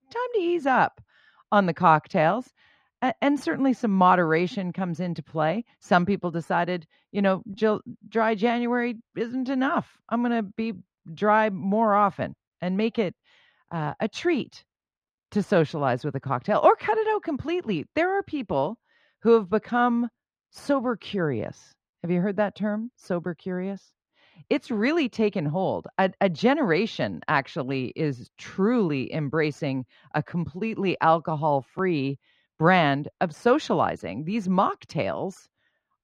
Time to ease up on the cocktails. And certainly, some moderation comes into play. Some people decided, you know, dry January isn't enough. I'm going to be dry more often and make it uh, a treat to socialize with a cocktail or cut it out completely. There are people who have become sober curious. Have you heard that term, sober curious? It's really taken hold. A, a generation actually is truly embracing a completely alcohol free. Brand of socializing. These mocktails